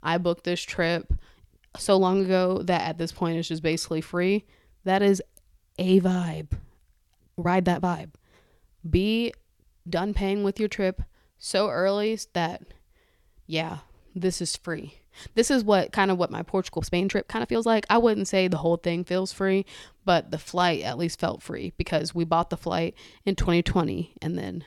I booked this trip so long ago that at this point it's just basically free. That is a vibe. Ride that vibe. Be done paying with your trip so early that, yeah, this is free this is what kind of what my portugal spain trip kind of feels like i wouldn't say the whole thing feels free but the flight at least felt free because we bought the flight in 2020 and then